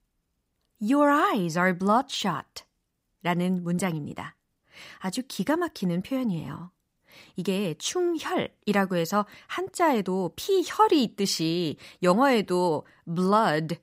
Your eyes are bloodshot.라는 문장입니다. 아주 기가 막히는 표현이에요. 이게 충혈이라고 해서 한자에도 피혈이 있듯이 영어에도